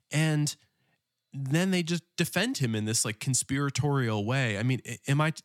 And then they just defend him in this like conspiratorial way i mean am i